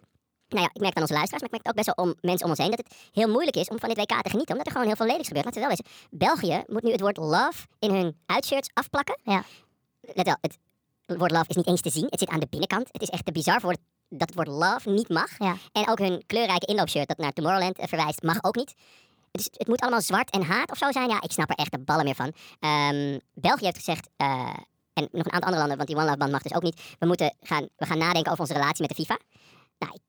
nou ja, ik merk het aan onze luisteraars, maar ik merk het ook best wel om mensen om ons heen, dat het heel moeilijk is om van dit WK te genieten, omdat er gewoon heel veel lelijks gebeurt. Laten we wel weten België moet nu het woord love in hun uitshirts afplakken. Ja. Let wel, het woord love is niet eens te zien. Het zit aan de binnenkant. Het is echt te bizar voor het. Dat het woord LOVE niet mag. Ja. En ook hun kleurrijke inloopshirt dat naar Tomorrowland verwijst, mag ook niet. Dus het, het moet allemaal zwart en haat of zo zijn. Ja, ik snap er echt de ballen meer van. Um, België heeft gezegd, uh, en nog een aantal andere landen, want die One Love-band mag dus ook niet. We, moeten gaan, we gaan nadenken over onze relatie met de FIFA. Nou, ik